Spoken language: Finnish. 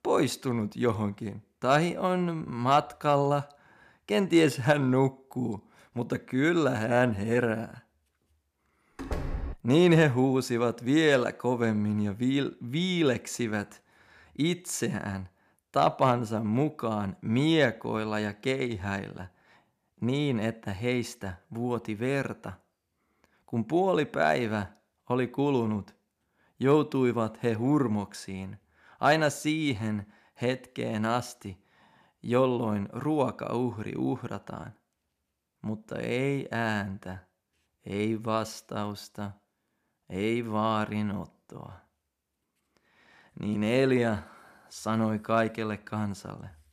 poistunut johonkin. Tahi on matkalla. Kenties hän nukkuu, mutta kyllä hän herää. Niin he huusivat vielä kovemmin ja viileksivät itseään tapansa mukaan miekoilla ja keihäillä niin, että heistä vuoti verta. Kun puoli päivä oli kulunut, joutuivat he hurmoksiin aina siihen hetkeen asti, jolloin ruokauhri uhrataan. Mutta ei ääntä, ei vastausta ei vaarin ottoa. Niin Elia sanoi kaikelle kansalle,